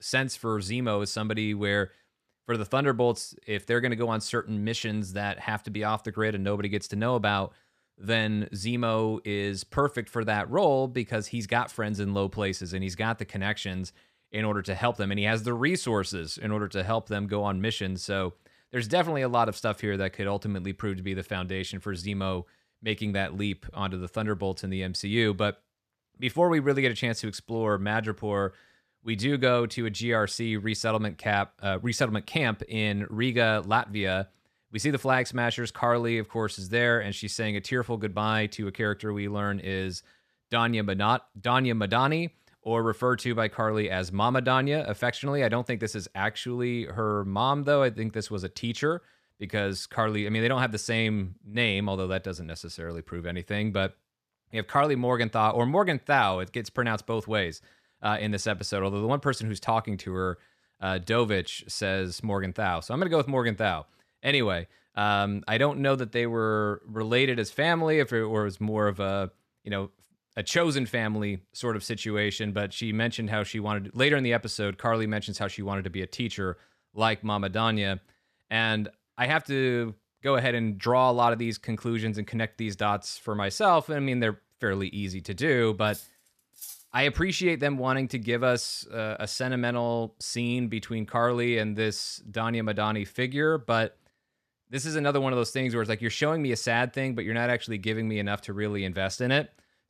sense for Zemo as somebody where, for the Thunderbolts, if they're going to go on certain missions that have to be off the grid and nobody gets to know about, then Zemo is perfect for that role because he's got friends in low places and he's got the connections in order to help them and he has the resources in order to help them go on missions. So there's definitely a lot of stuff here that could ultimately prove to be the foundation for Zemo. Making that leap onto the Thunderbolts in the MCU, but before we really get a chance to explore Madripoor, we do go to a GRC resettlement cap uh, resettlement camp in Riga, Latvia. We see the Flag Smashers. Carly, of course, is there, and she's saying a tearful goodbye to a character we learn is Danya Madani, or referred to by Carly as Mama Danya, affectionately. I don't think this is actually her mom, though. I think this was a teacher. Because Carly, I mean, they don't have the same name, although that doesn't necessarily prove anything. But you have Carly Morganthau or Morganthau. It gets pronounced both ways uh, in this episode. Although the one person who's talking to her, uh, Dovich, says Morganthau. So I'm going to go with Morganthau. Anyway, um, I don't know that they were related as family. If it, or it was more of a you know a chosen family sort of situation, but she mentioned how she wanted later in the episode. Carly mentions how she wanted to be a teacher like Mama Danya, and i have to go ahead and draw a lot of these conclusions and connect these dots for myself i mean they're fairly easy to do but i appreciate them wanting to give us uh, a sentimental scene between carly and this dania madani figure but this is another one of those things where it's like you're showing me a sad thing but you're not actually giving me enough to really invest in it